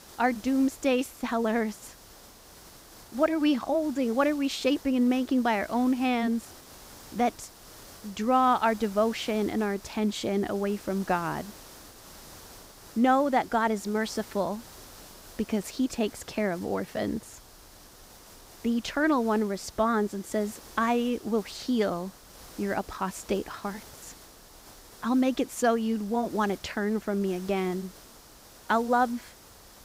our doomsday sellers. What are we holding? What are we shaping and making by our own hands that draw our devotion and our attention away from God? Know that God is merciful because He takes care of orphans. The Eternal One responds and says, I will heal your apostate hearts. I'll make it so you won't want to turn from me again. I'll love